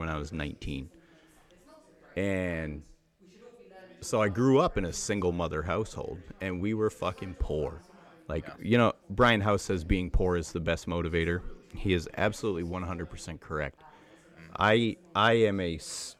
I was 19. And so I grew up in a single mother household and we were fucking poor. Like yeah. you know, Brian House says being poor is the best motivator. He is absolutely 100% correct. Mm-hmm. I I am a st-